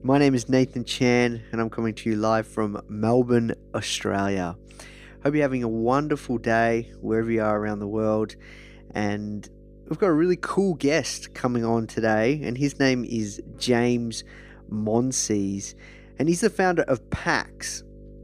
my name is nathan chan and i'm coming to you live from melbourne australia hope you're having a wonderful day wherever you are around the world and We've got a really cool guest coming on today, and his name is James Monsees. And he's the founder of PAX.